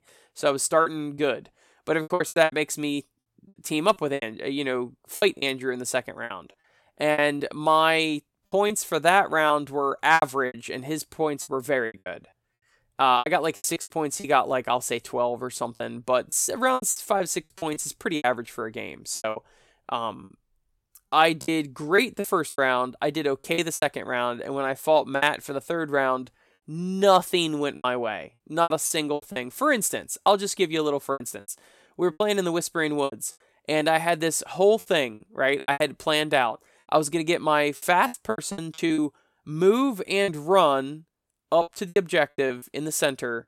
so i was starting good but of course, that makes me team up with Andrew, you know, fight Andrew in the second round. And my points for that round were average, and his points were very good. Uh, I got like six points. He got like, I'll say, 12 or something. But around five, six points is pretty average for a game. So um, I did great the first round. I did okay the second round. And when I fought Matt for the third round nothing went my way not a single thing for instance i'll just give you a little for instance we were playing in the whispering woods and i had this whole thing right i had planned out i was going to get my fast person to move and run up to the objective in the center